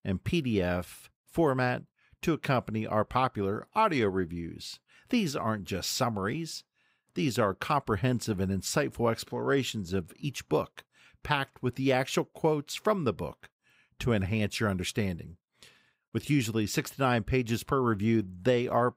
in PDF format to accompany our popular audio reviews. These aren't just summaries these are comprehensive and insightful explorations of each book packed with the actual quotes from the book to enhance your understanding with usually 69 pages per review they are